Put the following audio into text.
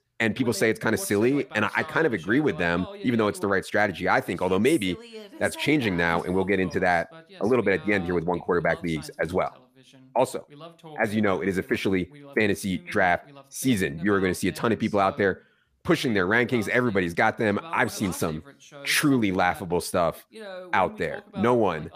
and people say it's kind of silly and I kind of agree with them even though it's the right strategy I think, although maybe that's changing now and we'll get into that a little bit at the end here with one quarterback leagues as well. Also, as you know, it is officially fantasy draft season. You're going to see a ton of people out there Pushing their rankings, everybody's got them. I've seen some truly laughable stuff out there. No one